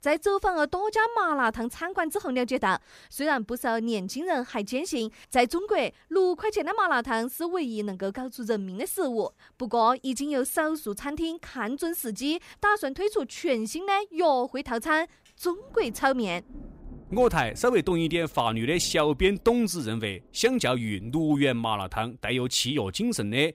在走访了多家麻辣烫餐馆之后了解到，虽然不少年轻人还坚信，在中国六块钱的麻辣烫是唯一能够搞出人命的食物，不过已经有少数餐厅看准时机，打算推出全新的约会套餐——中国炒面。我台稍微懂一点法律的小编董子认为，相较于六元麻辣烫带有契约精神的